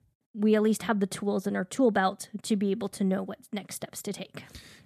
we at least have the tools in our tool belt to be able to know what next steps to take.